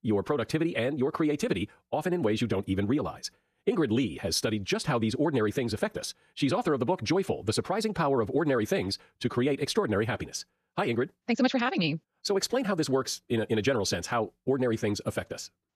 your productivity, and your creativity, often in ways you don't even realize. Ingrid Lee has studied just how these ordinary things affect us. She's author of the book Joyful The Surprising Power of Ordinary Things to Create Extraordinary Happiness. Hi, Ingrid. Thanks so much for having me. So, explain how this works in a, in a general sense how ordinary things affect us.